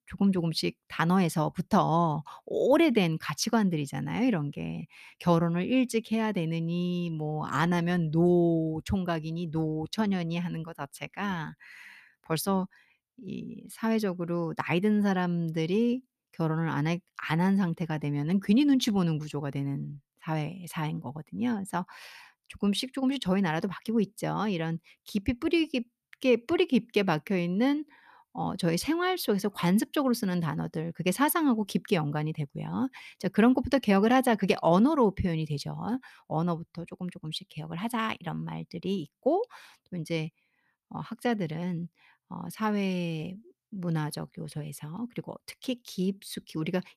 조금 조금씩 단어에서부터 오래된 가치관들이잖아요 이런 게 결혼을 일찍 해야 되느니 뭐안 하면 노총각이니 노천연이 하는 것 자체가 벌써 이~ 사회적으로 나이 든 사람들이 결혼을 안안한 상태가 되면은 괜히 눈치 보는 구조가 되는 사회 사인 거거든요. 그래서 조금씩 조금씩 저희 나라도 바뀌고 있죠. 이런 깊이 뿌리 깊게 뿌리 깊게 박혀 있는 어, 저희 생활 속에서 관습적으로 쓰는 단어들 그게 사상하고 깊게 연관이 되고요. 자 그런 것부터 개혁을 하자. 그게 언어로 표현이 되죠. 언어부터 조금 조금씩 개혁을 하자. 이런 말들이 있고 또 이제 어, 학자들은 어, 사회 문화적 요소에서 그리고 특히 깊숙히 우리가